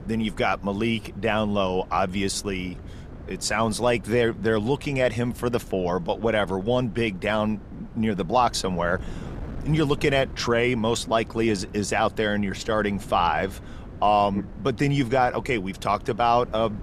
then you've got malik down low obviously it sounds like they're they're looking at him for the four but whatever one big down near the block somewhere and you're looking at trey most likely is is out there and you're starting five um, but then you've got okay. We've talked about a,